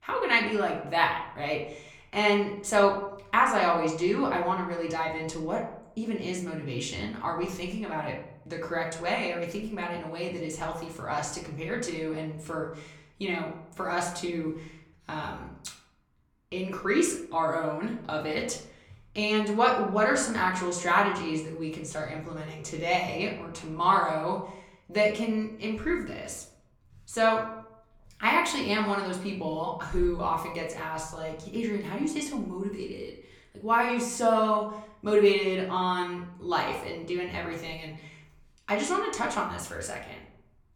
how can I be like that? Right. And so, as I always do, I want to really dive into what even is motivation? Are we thinking about it? the correct way are we thinking about it in a way that is healthy for us to compare to and for you know for us to um, increase our own of it and what what are some actual strategies that we can start implementing today or tomorrow that can improve this so i actually am one of those people who often gets asked like adrian how do you stay so motivated like why are you so motivated on life and doing everything and I just want to touch on this for a second